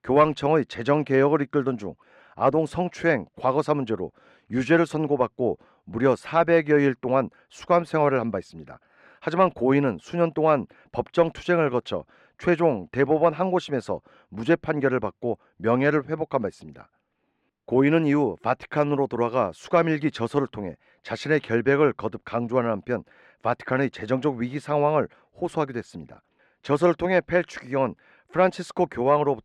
교황청의 재정개혁을 이끌던 중 아동 성추행 과거사 문제로 유죄를 선고받고 무려 400여 일 동안 수감생활을 한바 있습니다. 하지만 고인은 수년 동안 법정 투쟁을 거쳐 최종 대법원 항고심에서 무죄 판결을 받고 명예를 회복한 바 있습니다. 고인은 이후 바티칸으로 돌아가 수감일기 저서를 통해 자신의 결백을 거듭 강조하는 한편 바티칸의 재정적 위기 상황을 호소하기도 했습니다. 저서를 통해 펠 추기경은 프란치스코